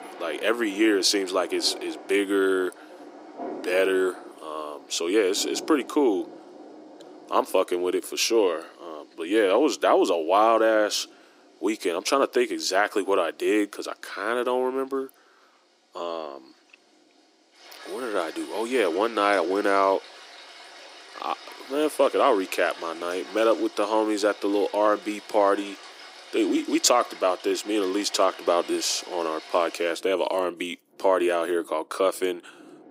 Like every year, it seems like it's is bigger, better. Um. So yeah, it's, it's pretty cool. I'm fucking with it for sure. Uh, but yeah, that was that was a wild ass weekend. I'm trying to think exactly what I did because I kind of don't remember. Um. What did I do? Oh yeah, one night I went out. I, man, fuck it. I'll recap my night. Met up with the homies at the little R and B party. Dude, we we talked about this. Me and Elise talked about this on our podcast. They have r and B party out here called Cuffin.